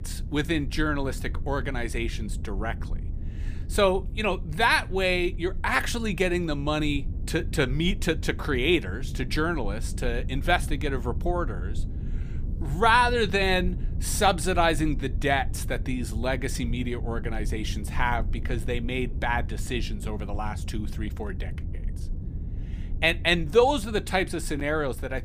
within journalistic organizations directly so you know that way you're actually getting the money to, to meet to, to creators to journalists to investigative reporters rather than subsidizing the debts that these legacy media organizations have because they made bad decisions over the last two three four decades and and those are the types of scenarios that i